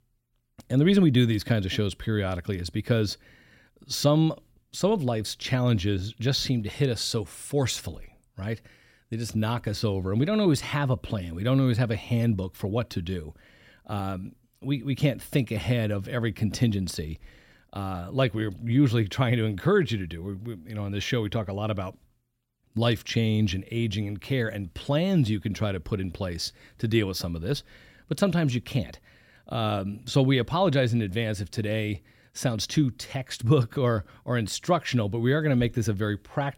and the reason we do these kinds of shows periodically is because some some of life's challenges just seem to hit us so forcefully right they just knock us over and we don't always have a plan we don't always have a handbook for what to do um, we, we can't think ahead of every contingency uh, like we're usually trying to encourage you to do. We, we, you know on this show we talk a lot about life change and aging and care and plans you can try to put in place to deal with some of this. But sometimes you can't. Um, so we apologize in advance if today sounds too textbook or, or instructional, but we are going to make this a very